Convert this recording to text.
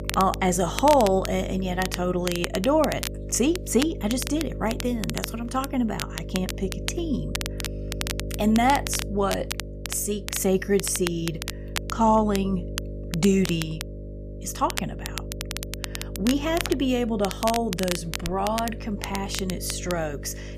uh, as a whole, and, and yet i totally adore it. see, see, i just did it right then. that's what i'm talking about. i can't pick a team. and that's what seek sacred seed calling duty, is talking about. We have to be able to hold those broad compassionate strokes